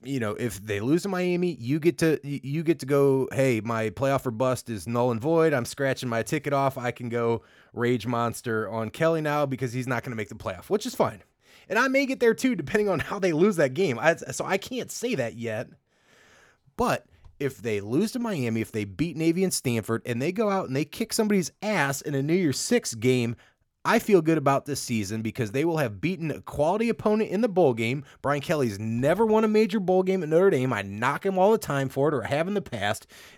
you know, if they lose to Miami, you get to you get to go. Hey, my playoff or bust is null and void. I'm scratching my ticket off. I can go rage monster on Kelly now because he's not going to make the playoff, which is fine. And I may get there too, depending on how they lose that game. I, so I can't say that yet. But if they lose to Miami, if they beat Navy and Stanford, and they go out and they kick somebody's ass in a New Year Six game. I feel good about this season because they will have beaten a quality opponent in the bowl game. Brian Kelly's never won a major bowl game at Notre Dame. I knock him all the time for it, or have in the past,